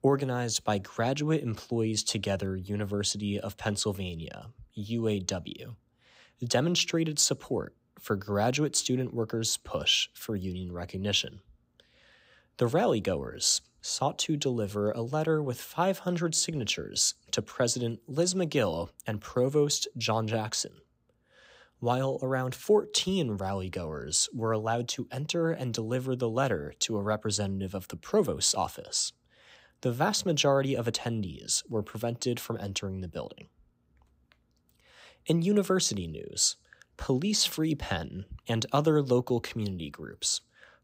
organized by Graduate Employees Together University of Pennsylvania, UAW, demonstrated support for graduate student workers' push for union recognition. The rallygoers sought to deliver a letter with 500 signatures to president liz mcgill and provost john jackson while around 14 rallygoers were allowed to enter and deliver the letter to a representative of the provost's office the vast majority of attendees were prevented from entering the building. in university news police free pen and other local community groups.